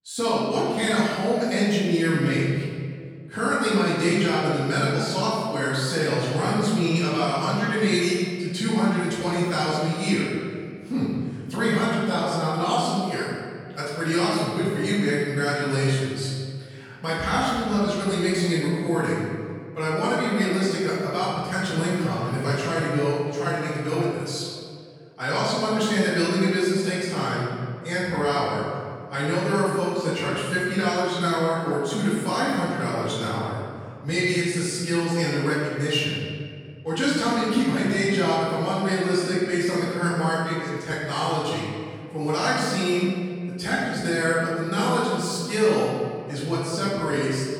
So, what can a home engineer make? Currently my day job in the medical software sales runs me about 180 to 220,000 a year. Hmm, 300,000 on an awesome year. That's pretty awesome. Good for you, man. Congratulations. My passion and love is really mixing and recording, but I want to be realistic about potential income and if I try to go try to make a go with this. I also understand that building a business takes time and per hour I know there are folks that charge fifty dollars an hour or two to five hundred dollars an hour. Maybe it's the skills and the recognition, or just tell me to keep my day job if I'm unrealistic based on the current market and technology. From what I've seen, the tech is there, but the knowledge and skill is what separates